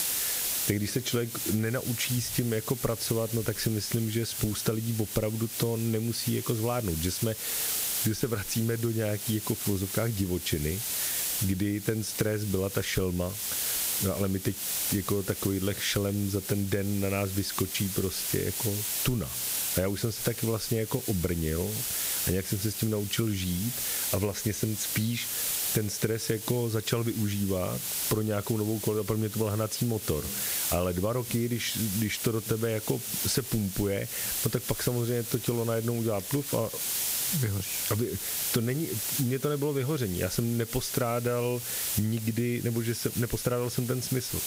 tak když se člověk nenaučí s tím jako pracovat, no tak si myslím, že spousta lidí opravdu to nemusí jako zvládnout. Že, jsme, že se vracíme do nějakých jako v vozovkách divočiny, kdy ten stres byla ta šelma, no, ale my teď jako takovýhle šelem za ten den na nás vyskočí prostě jako tuna. A já už jsem se taky vlastně jako obrnil a nějak jsem se s tím naučil žít a vlastně jsem spíš ten stres jako začal využívat pro nějakou novou kolo. a pro mě to byl hnací motor. Ale dva roky, když, když, to do tebe jako se pumpuje, no tak pak samozřejmě to tělo najednou udělá pluv a Vyhoříš. A vy, to není, mě to nebylo vyhoření. Já jsem nepostrádal nikdy, nebo že jsem, nepostrádal jsem ten smysl.